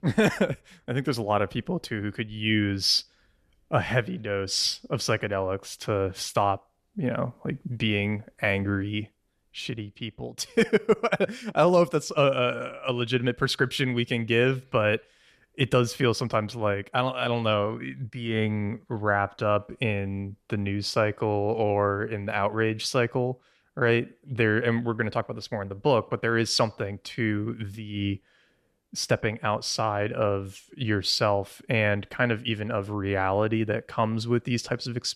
I think there's a lot of people too who could use a heavy dose of psychedelics to stop, you know, like being angry, shitty people too. I don't know if that's a, a legitimate prescription we can give, but it does feel sometimes like i don't i don't know being wrapped up in the news cycle or in the outrage cycle right there and we're going to talk about this more in the book but there is something to the stepping outside of yourself and kind of even of reality that comes with these types of